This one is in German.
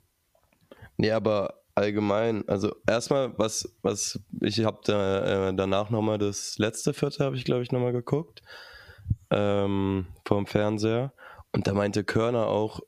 ja, Nee, aber allgemein also erstmal was was ich habe da, äh, danach noch mal das letzte Viertel habe ich glaube ich noch mal geguckt ähm, vom Fernseher und da meinte Körner auch